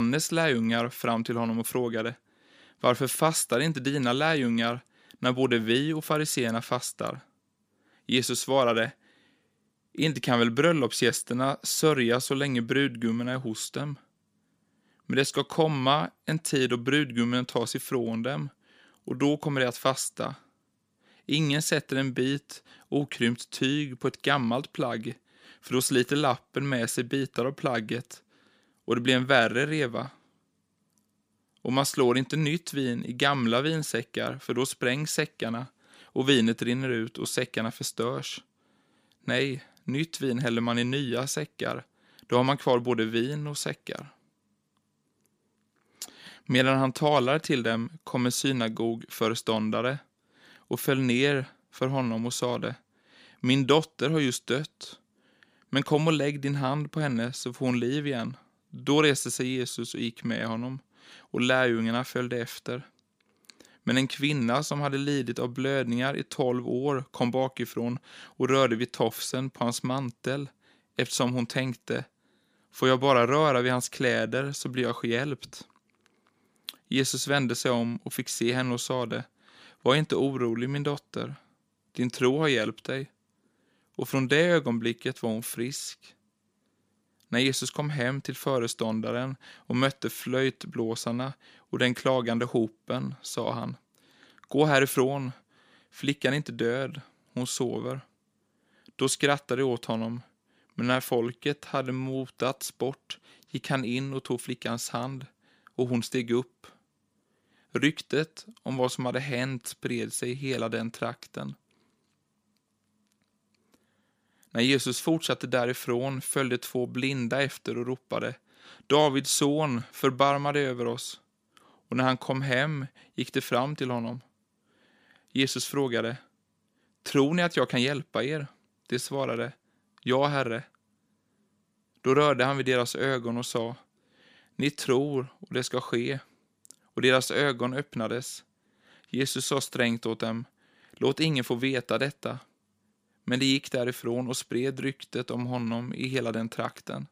lärjungar fram till honom och frågade ”Varför fastar inte dina lärjungar, när både vi och fariséerna fastar?” Jesus svarade ”Inte kan väl bröllopsgästerna sörja så länge brudgummorna är hos dem? Men det ska komma en tid då brudgummen tas ifrån dem, och då kommer det att fasta. Ingen sätter en bit okrympt tyg på ett gammalt plagg, för då sliter lappen med sig bitar av plagget, och det blir en värre reva. Och man slår inte nytt vin i gamla vinsäckar, för då sprängs säckarna, och vinet rinner ut och säckarna förstörs. Nej, nytt vin häller man i nya säckar. Då har man kvar både vin och säckar. Medan han talade till dem kom en föreståndare och föll ner för honom och sade Min dotter har just dött, men kom och lägg din hand på henne så får hon liv igen. Då reste sig Jesus och gick med honom, och lärjungarna följde efter. Men en kvinna som hade lidit av blödningar i tolv år kom bakifrån och rörde vid tofsen på hans mantel, eftersom hon tänkte Får jag bara röra vid hans kläder så blir jag hjälpt. Jesus vände sig om och fick se henne och sade ”Var inte orolig min dotter, din tro har hjälpt dig”. Och från det ögonblicket var hon frisk. När Jesus kom hem till föreståndaren och mötte flöjtblåsarna och den klagande hopen sa han ”Gå härifrån, flickan är inte död, hon sover”. Då skrattade åt honom, men när folket hade motats bort gick han in och tog flickans hand och hon steg upp. Ryktet om vad som hade hänt spred sig i hela den trakten. När Jesus fortsatte därifrån följde två blinda efter och ropade, Davids son förbarmade över oss. Och när han kom hem gick de fram till honom. Jesus frågade, Tror ni att jag kan hjälpa er? De svarade, Ja Herre. Då rörde han vid deras ögon och sa. Ni tror, och det ska ske. Och deras ögon öppnades. Jesus sa strängt åt dem, låt ingen få veta detta. Men det gick därifrån och spred ryktet om honom i hela den trakten.